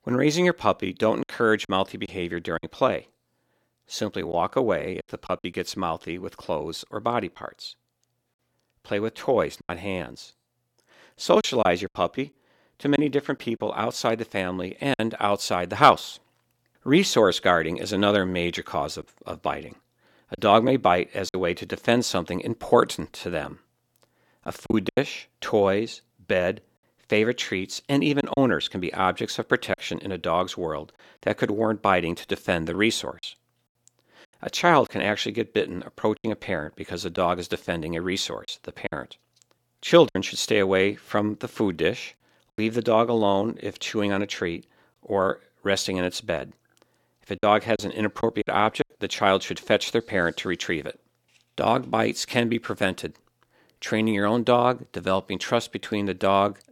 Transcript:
When raising your puppy, don't encourage mouthy behavior during play. Simply walk away if the puppy gets mouthy with clothes or body parts. Play with toys, not hands. Socialize your puppy to many different people outside the family and outside the house. Resource guarding is another major cause of, of biting. A dog may bite as a way to defend something important to them. A food dish, toys, bed, favorite treats, and even owners can be objects of protection in a dog's world that could warrant biting to defend the resource. A child can actually get bitten approaching a parent because the dog is defending a resource, the parent. Children should stay away from the food dish, leave the dog alone if chewing on a treat, or resting in its bed. If a dog has an inappropriate object, the child should fetch their parent to retrieve it. Dog bites can be prevented. Training your own dog, developing trust between the dog